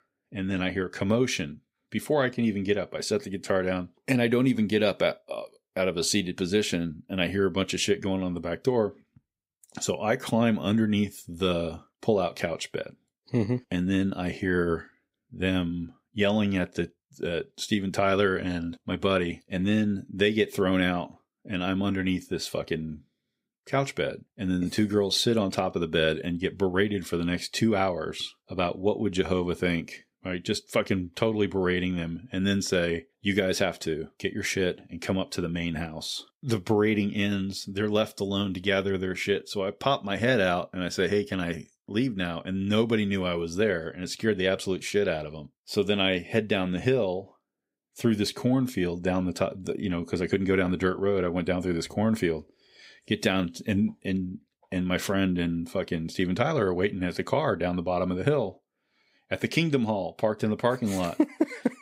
and then i hear a commotion before i can even get up i set the guitar down and i don't even get up at, uh, out of a seated position and i hear a bunch of shit going on the back door so i climb underneath the pull out couch bed mm-hmm. and then i hear them yelling at the at steven tyler and my buddy and then they get thrown out and i'm underneath this fucking Couch bed, and then the two girls sit on top of the bed and get berated for the next two hours about what would Jehovah think, right? Just fucking totally berating them, and then say, "You guys have to get your shit and come up to the main house." The berating ends; they're left alone to gather their shit. So I pop my head out and I say, "Hey, can I leave now?" And nobody knew I was there, and it scared the absolute shit out of them. So then I head down the hill through this cornfield down the top, you know, because I couldn't go down the dirt road. I went down through this cornfield. Get down and, and, and my friend and fucking Steven Tyler are waiting at the car down the bottom of the hill at the kingdom hall parked in the parking lot.